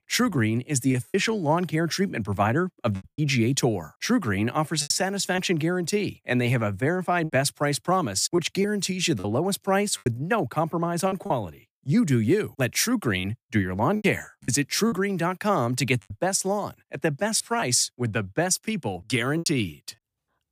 True Green is the official lawn care treatment provider of the PGA Tour. True green offers a satisfaction guarantee, and they have a verified best price promise, which guarantees you the lowest price with no compromise on quality you do you let truegreen do your lawn care visit truegreen.com to get the best lawn at the best price with the best people guaranteed